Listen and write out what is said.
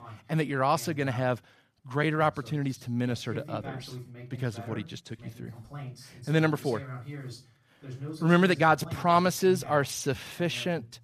and that you're also gonna have greater opportunities to minister to others because of what he just took you through. And then, number four, remember that God's promises are sufficient